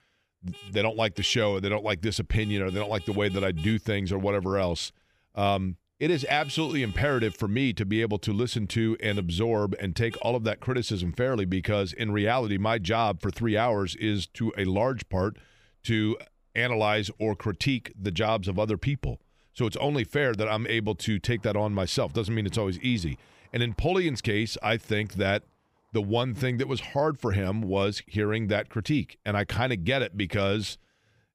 they don't like the show, or they don't like this opinion, or they don't like the way that I do things, or whatever else. Um, it is absolutely imperative for me to be able to listen to and absorb and take all of that criticism fairly because, in reality, my job for three hours is to a large part to analyze or critique the jobs of other people. So it's only fair that I'm able to take that on myself doesn't mean it's always easy. And in Polian's case, I think that the one thing that was hard for him was hearing that critique. And I kind of get it because